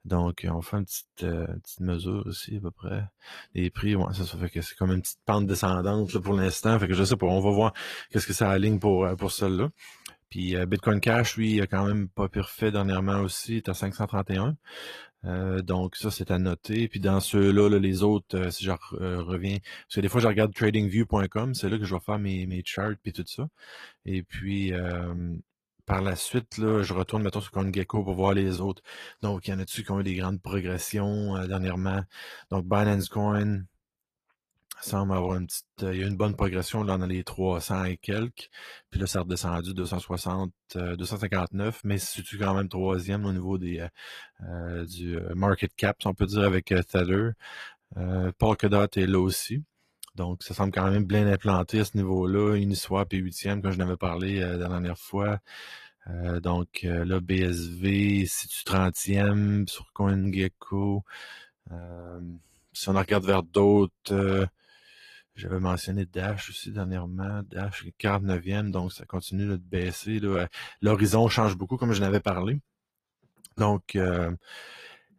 Donc on fait une petite, euh, petite mesure ici à peu près les prix ouais, ça se fait que c'est comme une petite pente descendante là, pour l'instant. Ça fait que je sais pas on va voir qu'est-ce que ça aligne pour, pour celle-là. Puis Bitcoin Cash, oui, il quand même pas parfait dernièrement aussi. Il est à 531. Euh, donc, ça, c'est à noter. Puis dans ceux-là, là, les autres, si je reviens. Parce que des fois, je regarde TradingView.com, c'est là que je vais faire mes, mes charts et tout ça. Et puis euh, par la suite, là, je retourne mettons sur CoinGecko pour voir les autres. Donc, il y en a dessus qui ont eu des grandes progressions euh, dernièrement? Donc, Binance Coin. Il y a eu une bonne progression. Là, on a les 300 et quelques. Puis là, ça a redescendu euh, 259. Mais si tu quand même troisième au niveau des, euh, du market cap, on peut dire, avec euh, Tether. Euh, Polkadot est là aussi. Donc, ça semble quand même bien implanté à ce niveau-là. Uniswap est 8e, quand je n'avais parlé euh, de la dernière fois. Euh, donc, euh, là, BSV situe 30e sur CoinGecko. Euh, si on regarde vers d'autres. Euh, j'avais mentionné Dash aussi dernièrement. Dash 49e, donc ça continue de baisser. De, l'horizon change beaucoup, comme je n'avais parlé. Donc, euh,